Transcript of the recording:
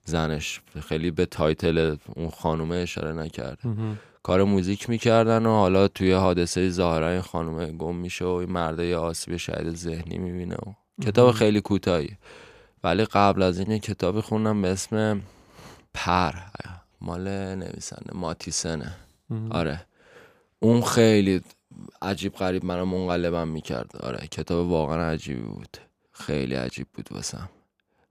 زنش خیلی به تایتل اون خانومه اشاره نکرده کار موزیک میکردن و حالا توی حادثه زهرا این خانومه گم میشه و این مرده یه آسیب شاید ذهنی میبینه و مهم. کتاب خیلی کوتاهی ولی قبل از این کتاب خونم به اسم پر مال نویسنده ماتیسنه مهم. آره اون خیلی عجیب غریب منو منقلبم میکرد آره کتاب واقعا عجیبی بود خیلی عجیب بود واسه